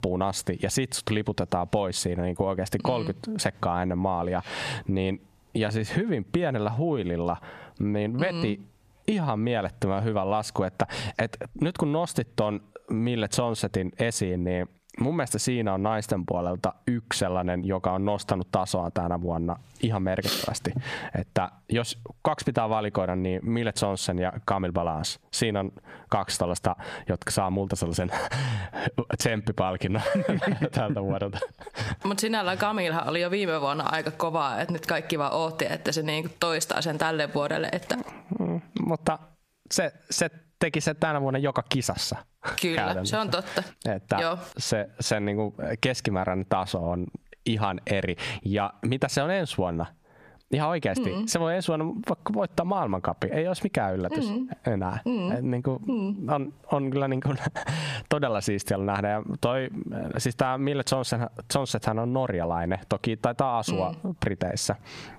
asti ja sit sut liputetaan pois siinä niin kuin oikeasti 30 sekkaa ennen maalia. Niin, ja siis hyvin pienellä huililla niin veti mm. ihan mielettömän hyvän laskun. Että, että nyt kun nostit ton Mille Johnsonin esiin, niin mun mielestä siinä on naisten puolelta yksi sellainen, joka on nostanut tasoa tänä vuonna ihan merkittävästi. Että jos kaksi pitää valikoida, niin Mille Johnson ja Kamil Balans. Siinä on kaksi sellaista, jotka saa multa sellaisen tsemppipalkinnon tältä vuodelta. Mutta sinällä Kamilhan oli jo viime vuonna aika kovaa, että nyt kaikki vaan ootti, että se niin kuin toistaa sen tälle vuodelle. Että... Mm, mutta se, se teki se tänä vuonna joka kisassa. Kyllä, käydämystä. se on totta sen se niin keskimääräinen taso on ihan eri ja mitä se on ensi vuonna? Ihan oikeasti. Mm-hmm. se voi ensi vuonna vaikka voittaa maailmankappi, Ei ole mikään yllätys mm-hmm. enää. Mm-hmm. Niin kuin, on, on kyllä niin kuin, todella siistiä on nähdä ja toi siis tämä mille Johnson, Johnson hän on norjalainen, toki taitaa asua mm-hmm. Briteissä.